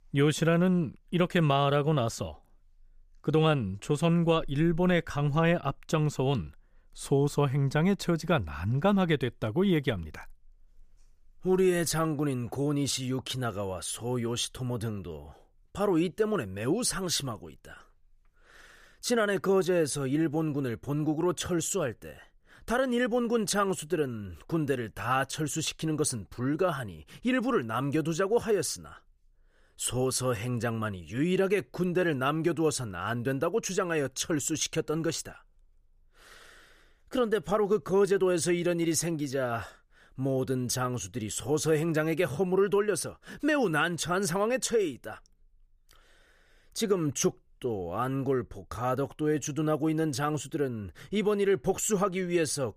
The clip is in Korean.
요시라는 이렇게 말하고 나서 그동안 조선과 일본의 강화에 앞장서 온 소서 행장의 처지가 난감하게 됐다고 얘기합니다. 우리의 장군인 고니시 유키나가와 소 요시토모 등도 바로 이 때문에 매우 상심하고 있다. 지난해 거제에서 일본군을 본국으로 철수할 때 다른 일본군 장수들은 군대를 다 철수시키는 것은 불가하니 일부를 남겨두자고 하였으나 소서 행장만이 유일하게 군대를 남겨두어서는 안 된다고 주장하여 철수시켰던 것이다. 그런데 바로 그 거제도에서 이런 일이 생기자 모든 장수들이 소서 행장에게 허물을 돌려서 매우 난처한 상황에 처해 있다. 지금 죽도, 안골포, 가덕도에 주둔하고 있는 장수들은 이번 일을 복수하기 위해서